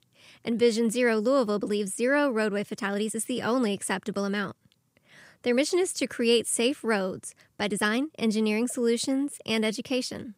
And Vision Zero Louisville believes zero roadway fatalities is the only acceptable amount. Their mission is to create safe roads by design, engineering solutions, and education.